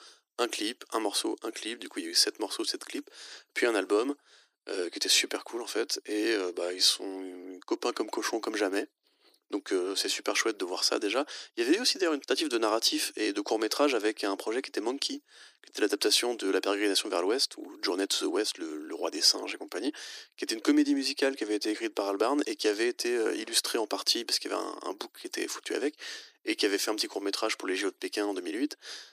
un clip, un morceau, un clip. Du coup, il y a eu sept morceaux sept clips, puis un album euh, qui était super cool en fait. Et euh, bah, ils sont copains comme cochons comme jamais. Donc, euh, c'est super chouette de voir ça déjà. Il y avait eu aussi d'ailleurs une tentative de narratif et de court-métrage avec un projet qui était Monkey, qui était l'adaptation de La Pérégrination vers l'Ouest, ou Journée to the West, le, le roi des singes et compagnie, qui était une comédie musicale qui avait été écrite par Albarn et qui avait été illustrée en partie parce qu'il y avait un, un book qui était foutu avec et qui avait fait un petit court-métrage pour les Jeux de Pékin en 2008.